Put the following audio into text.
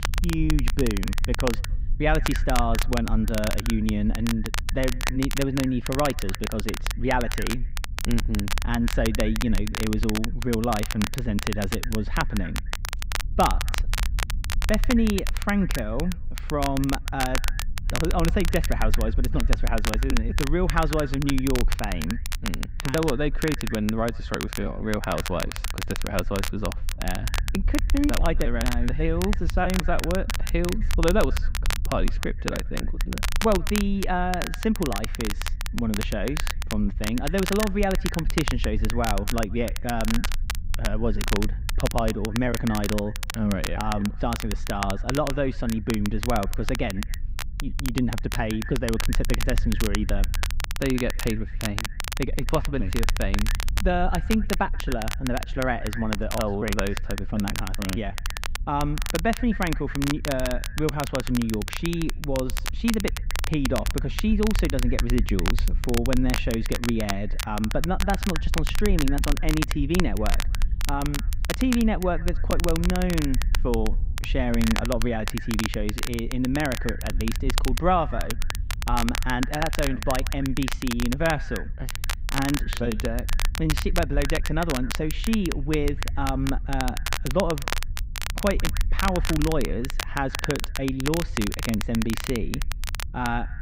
huge boom because reality stars went under a union, and there there was no need for writers because it's reality mm-hmm. and so they you know it was all real life and presented as it was happening but Bethany frankel from uh I want to say Desperate Housewives, but it's not Desperate Housewives, isn't it? It's the Real Housewives of New York fame. Hmm. Has... That what they created when the Rise of Strike was going on, Real Housewives, because Desperate Housewives was off air. It could be. I don't the, know. The Hills, the, is the same. Was that what? Hills? Although that was partly scripted, I think, wasn't it? Well, The uh, Simple Life is one of the shows from the thing. Uh, there was a lot of reality competition shows as well, like the, um, uh, what was it called? Pop Idol, American Idol. Oh, right, yeah. Um, Dancing with the Stars. A lot of those suddenly boomed as well, because again, you, you didn't have to pay because they were the contestants were either Though you get paid with fame the exactly. possibility of fame The i think the bachelor and the bachelorette is one of the oh, those type of fun that kind of right. thing yeah um, but bethany frankel from uh, real housewives of new york she was she's a bit peed off because she also doesn't get residuals for when their shows get re-aired um, but not, that's not just on streaming that's on any tv network um, a tv network that's quite well known for Sharing a lot of reality TV shows I- in America, at least, is called Bravo. um And that's owned oh. by NBC Universal. and, Deck. Deck. and she. Below Deck. Below Deck's another one. So she, with um uh, a lot of quite powerful lawyers, has put a lawsuit against NBC uh,